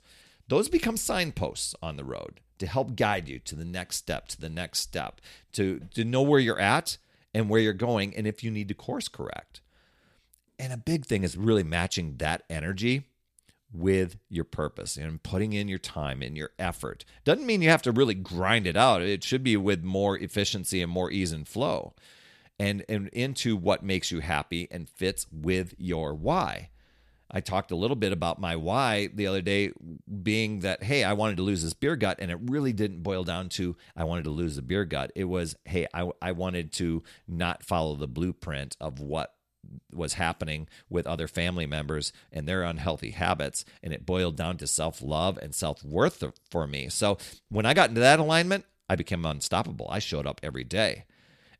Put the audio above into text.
those become signposts on the road to help guide you to the next step to the next step to to know where you're at and where you're going and if you need to course correct and a big thing is really matching that energy with your purpose and putting in your time and your effort. Doesn't mean you have to really grind it out. It should be with more efficiency and more ease and flow. And and into what makes you happy and fits with your why. I talked a little bit about my why the other day being that hey, I wanted to lose this beer gut and it really didn't boil down to I wanted to lose the beer gut. It was hey, I I wanted to not follow the blueprint of what was happening with other family members and their unhealthy habits. And it boiled down to self love and self worth for me. So when I got into that alignment, I became unstoppable. I showed up every day.